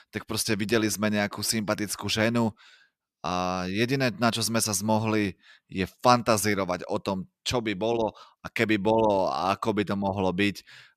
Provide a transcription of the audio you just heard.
tak prostě videli sme nějakou sympatickou ženu, a jediné, na čo sme sa zmohli, je fantazírovat o tom, čo by bolo a keby bolo a ako by to mohlo byť.